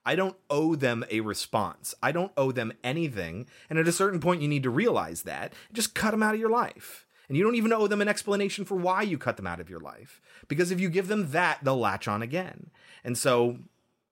I don't owe them a response, I don't owe them anything. And at a certain point, you need to realize that. Just cut them out of your life. And you don't even owe them an explanation for why you cut them out of your life. Because if you give them that, they'll latch on again. And so,